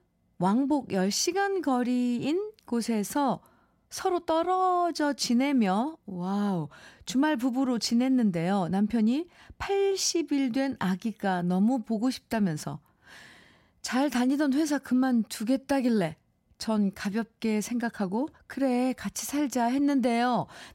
왕복 10시간 거리인 곳에서 서로 떨어져 지내며, 와우. 주말 부부로 지냈는데요. 남편이 80일 된 아기가 너무 보고 싶다면서, 잘 다니던 회사 그만 두겠다길래 전 가볍게 생각하고 그래 같이 살자 했는데요